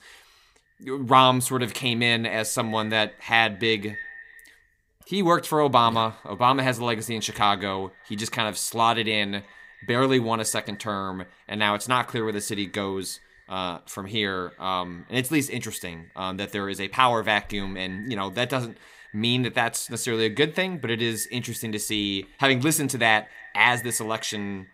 Rom sort of came in as someone that had big. He worked for Obama. Obama has a legacy in Chicago. He just kind of slotted in, barely won a second term, and now it's not clear where the city goes uh, from here. Um, and it's at least interesting um, that there is a power vacuum, and you know that doesn't mean that that's necessarily a good thing, but it is interesting to see. Having listened to that. As this election